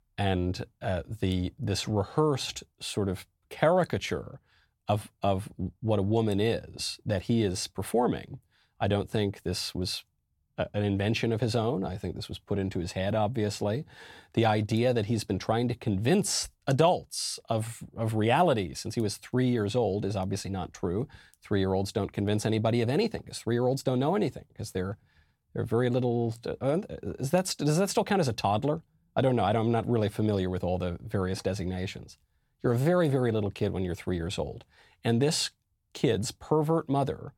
And uh, the, this rehearsed sort of caricature of, of what a woman is that he is performing, I don't think this was a, an invention of his own. I think this was put into his head, obviously. The idea that he's been trying to convince adults of, of reality since he was three years old is obviously not true. Three year olds don't convince anybody of anything because three year olds don't know anything because they're, they're very little. Uh, is that, does that still count as a toddler? i don't know I don't, i'm not really familiar with all the various designations you're a very very little kid when you're three years old and this kid's pervert mother